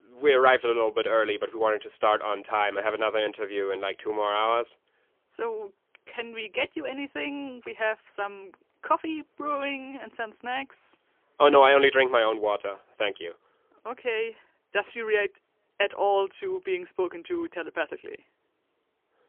we arrived a little bit early, but we wanted to start on time. I have another interview in like two more hours. So can we get you anything? We have some coffee brewing and some snacks. Oh no! I only drink my own water. Thank you. Okay. Does she react at all to being spoken to telepathically?